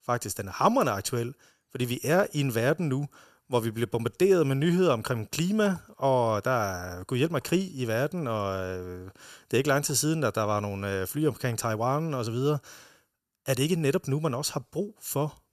faktisk, den er hamrende aktuel, fordi vi er i en verden nu, hvor vi bliver bombarderet med nyheder omkring klima, og der er gået hjælp af krig i verden, og det er ikke lang tid siden, at der var nogle fly omkring Taiwan og så videre. Er det ikke netop nu, man også har brug for